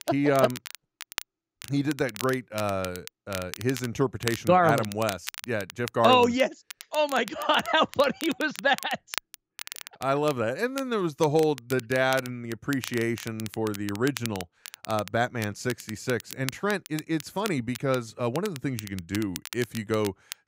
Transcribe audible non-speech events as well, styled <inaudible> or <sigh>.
he um <laughs> He did that great uh uh his interpretation Garland. of Adam West. Yeah, Jeff Garland. Oh yes. Oh my god, how funny was that? <laughs> I love that. And then there was the whole the dad and the appreciation for the original uh, Batman sixty six. And Trent, it, it's funny because uh, one of the things you can do if you go